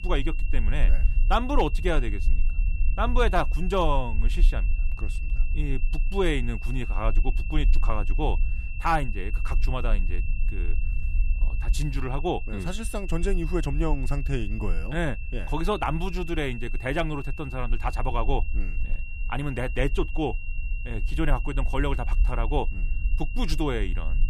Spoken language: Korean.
이겼기 때문에, 네. 남부를 어떻게 해야 되겠습니까? 남부에 다 군정을 실시합니다. 그렇습니다. 이 예, 북부에 있는 군이 가가지고, 북군이 쭉 가가지고, 다 이제 각 주마다 이제 그어다 진주를 하고 네, 사실상 전쟁 이후에 점령 상태인 거예요. 네, 예. 거기서 남부 주들의 이제 그 대장로로 했던 사람들 다 잡아 가고 음. 네, 아니면 내, 내쫓고 예, 기존에 갖고 있던 권력을 다 박탈하고 음. 북부 주도에 이런